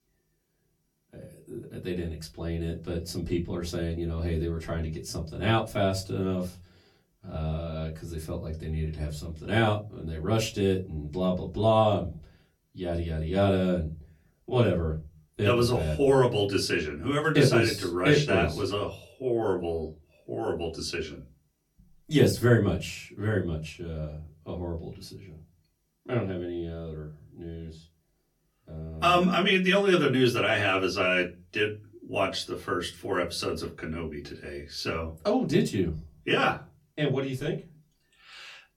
uh, they didn't explain it, but some people are saying, you know, hey, they were trying to get something out fast enough. Because uh, they felt like they needed to have something out, and they rushed it, and blah blah blah, and yada yada yada, and whatever. It that was, was a horrible decision. Whoever decided was, to rush that was. was a horrible, horrible decision. Yes, very much, very much uh, a horrible decision. I don't have any other news. Um, um, I mean, the only other news that I have is I did watch the first four episodes of Kenobi today. So, oh, did you? Yeah. And what do you think?